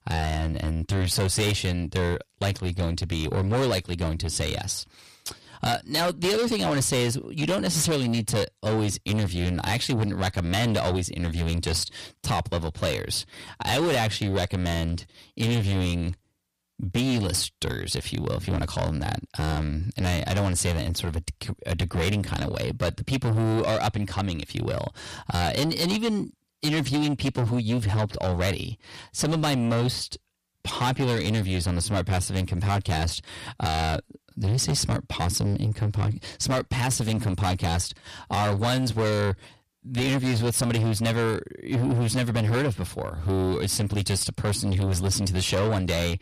And and through association, they're likely going to be or more likely going to say yes. Uh, now, the other thing I want to say is you don't necessarily need to always interview, and I actually wouldn't recommend always interviewing just top level players. I would actually recommend interviewing. B listers, if you will, if you want to call them that. Um, and I, I don't want to say that in sort of a, de- a degrading kind of way, but the people who are up and coming, if you will. Uh, and, and even interviewing people who you've helped already. Some of my most popular interviews on the Smart Passive Income Podcast, uh, did I say Smart Possum Income Podcast? Smart Passive Income Podcast are ones where the interviews with somebody who's never who's never been heard of before who is simply just a person who was listening to the show one day